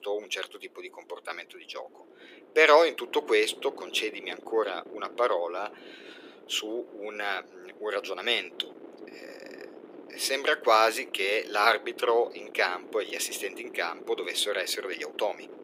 un certo tipo di comportamento di gioco. Però in tutto questo concedimi ancora una parola su un, un ragionamento. Eh, sembra quasi che l'arbitro in campo e gli assistenti in campo dovessero essere degli automi